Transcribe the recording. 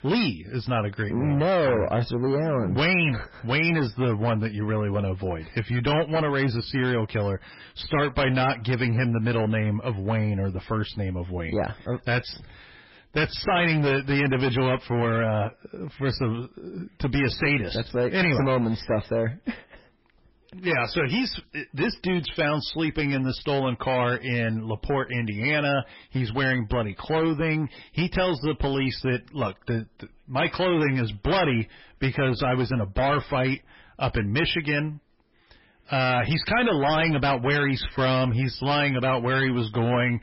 Lee is not a great name. No, to- Arthur Lee Allen. Wayne Wayne is the one that you really want to avoid. If you don't want to raise a serial killer, start by not giving him the middle name of Wayne or the first name of Wayne. Yeah, oh. that's that's signing the the individual up for uh for some to be a sadist. That's like anyway some omen stuff there. Yeah, so he's this dude's found sleeping in the stolen car in Laporte, Indiana. He's wearing bloody clothing. He tells the police that, look, the, the, my clothing is bloody because I was in a bar fight up in Michigan. Uh, he's kind of lying about where he's from, he's lying about where he was going,